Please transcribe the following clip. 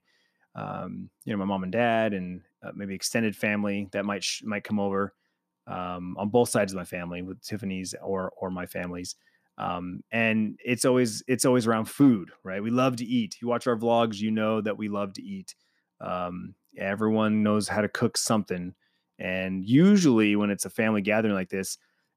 you know, my mom and dad and uh, maybe extended family that might, sh- might come over, um, on both sides of my family with Tiffany's or, or my family's. Um, and it's always, it's always around food, right? We love to eat. If you watch our vlogs, you know, that we love to eat. Um, everyone knows how to cook something and usually when it's a family gathering like this